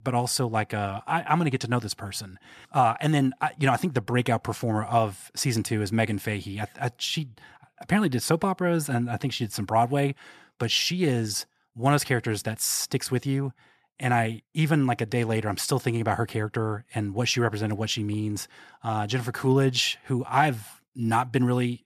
but also like a, I, i'm gonna get to know this person uh, and then I, you know i think the breakout performer of season two is megan fahey I, I, she apparently did soap operas and i think she did some broadway but she is one of those characters that sticks with you and i even like a day later i'm still thinking about her character and what she represented what she means uh, jennifer coolidge who i've not been really